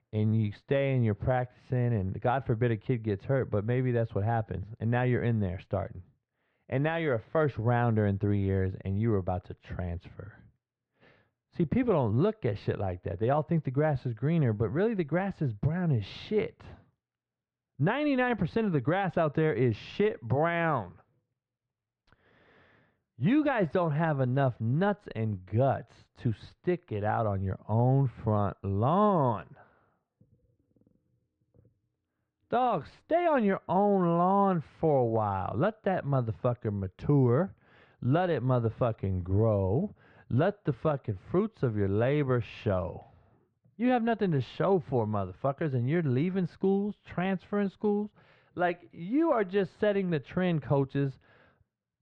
And you stay and you're practicing, and God forbid a kid gets hurt, but maybe that's what happens. And now you're in there starting. And now you're a first rounder in three years, and you were about to transfer. See, people don't look at shit like that. They all think the grass is greener, but really the grass is brown as shit. 99% of the grass out there is shit brown. You guys don't have enough nuts and guts to stick it out on your own front lawn. Dog, stay on your own lawn for a while. Let that motherfucker mature. Let it motherfucking grow. Let the fucking fruits of your labor show. You have nothing to show for motherfuckers and you're leaving schools, transferring schools. Like you are just setting the trend, coaches,